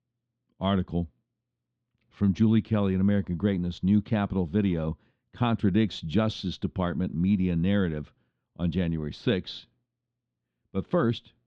article from Julie Kelly in American Greatness New Capital Video, contradicts Justice Department media narrative on January 6th. But first,